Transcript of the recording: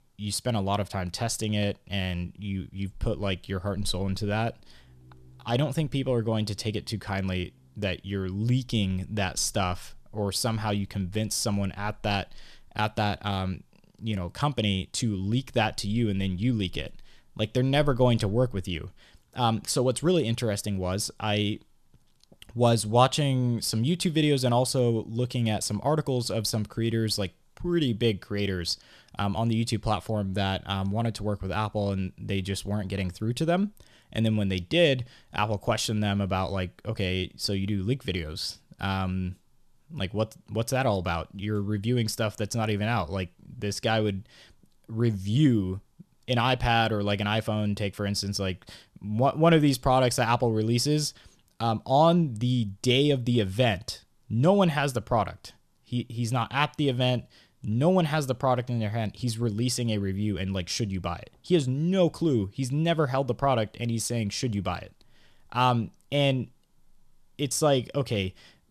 you spend a lot of time testing it and you you put like your heart and soul into that I don't think people are going to take it too kindly that you're leaking that stuff or somehow you convince someone at that at that um, you know company to leak that to you and then you leak it like they're never going to work with you. Um, so what's really interesting was I was watching some YouTube videos and also looking at some articles of some creators, like pretty big creators, um, on the YouTube platform that um, wanted to work with Apple and they just weren't getting through to them. And then when they did, Apple questioned them about like, okay, so you do leak videos. Um, like what what's that all about? You're reviewing stuff that's not even out. Like this guy would review. An iPad or like an iPhone. Take for instance, like one of these products that Apple releases um, on the day of the event. No one has the product. He, he's not at the event. No one has the product in their hand. He's releasing a review and like, should you buy it? He has no clue. He's never held the product, and he's saying, should you buy it? Um, and it's like, okay,